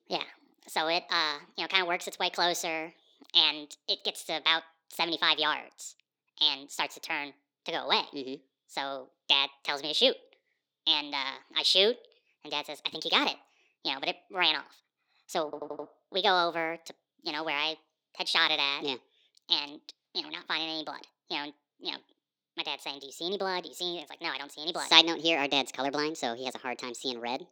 yeah. So it, uh, you know, kind of works its way closer and it gets to about 75 yards and starts to turn to go away. Mm-hmm. So, dad tells me to shoot, and uh, I shoot. And dad says, "I think you got it, you know." But it ran off. So we go over to, you know, where I had shot it at. Yeah. And you know, we're not finding any blood. You know, and, you know. My dad's saying, "Do you see any blood? Do you see anything?" It's like, no, I don't see any blood. Side note: Here, our dad's colorblind, so he has a hard time seeing red.